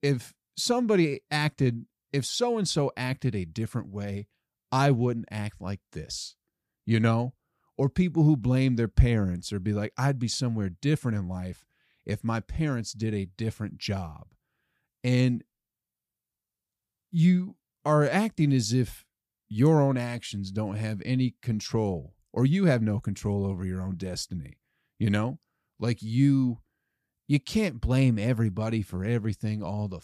if somebody acted, if so and so acted a different way, I wouldn't act like this, you know, or people who blame their parents or be like, I'd be somewhere different in life if my parents did a different job, and you are acting as if your own actions don't have any control, or you have no control over your own destiny, you know, like you. You can't blame everybody for everything all the